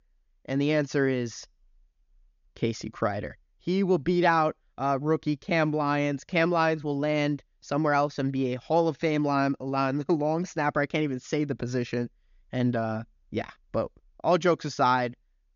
And the answer is Casey Kreider. He will beat out uh, rookie Cam Lyons. Cam Lyons will land somewhere else and be a hall of fame line a long snapper i can't even say the position and uh yeah but all jokes aside